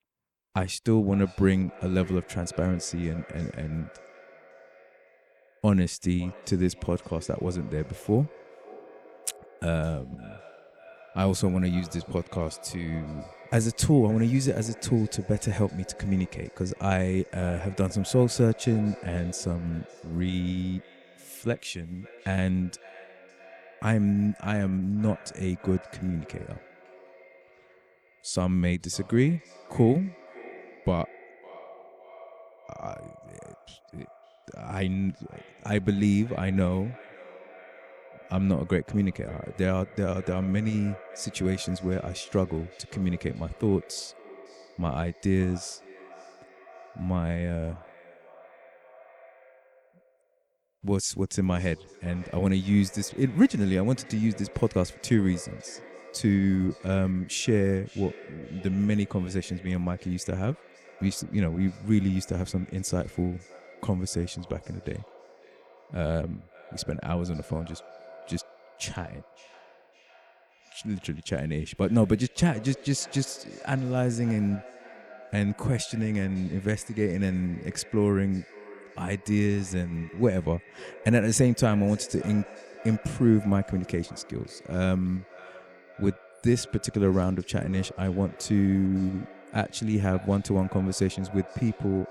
I still want to bring a level of transparency and, and, and honesty to this podcast that wasn't there before um, i also want to use this podcast to as a tool i want to use it as a tool to better help me to communicate cuz i uh, have done some soul searching and some reflection and i'm i am not a good communicator some may disagree cool but uh, i it, it, I, I believe I know. I'm not a great communicator. There are there are, there are many situations where I struggle to communicate my thoughts, my ideas, my uh, what's what's in my head. And I want to use this. Originally, I wanted to use this podcast for two reasons: to um, share what the many conversations me and Mikey used to have. We used to you know we really used to have some insightful. Conversations back in the day, um we spent hours on the phone just, just chatting, literally chatting ish. But no, but just chat, just, just, just analyzing and and questioning and investigating and exploring ideas and whatever. And at the same time, I wanted to in, improve my communication skills. um With this particular round of chatting ish, I want to actually have one-to-one conversations with people